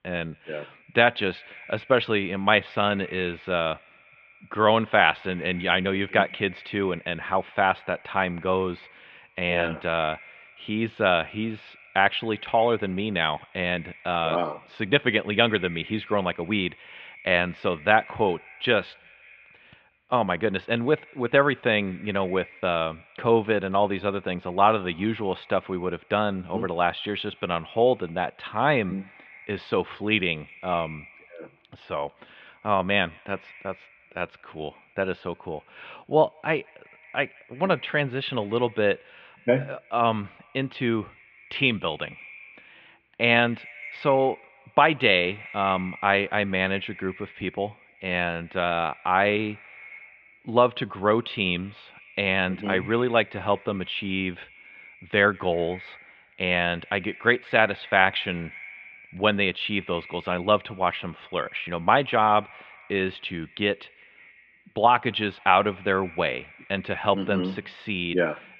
And yeah. That just especially in my son is uh growing fast, and, and I know you've got kids too, and, and how fast that time goes. And yeah. uh, he's uh, he's actually taller than me now, and uh, wow. significantly younger than me, he's grown like a weed. And so, that quote just oh my goodness! And with, with everything, you know, with uh, COVID and all these other things, a lot of the usual stuff we would have done mm-hmm. over the last year has just been on hold, and that time. Mm-hmm is so fleeting um, so oh man that's that's that's cool that is so cool well i i want to transition a little bit okay. uh, um, into team building and so by day um, i i manage a group of people and uh, i love to grow teams and mm-hmm. i really like to help them achieve their goals and i get great satisfaction when they achieve those goals, I love to watch them flourish. You know, my job is to get blockages out of their way and to help mm-hmm. them succeed yeah.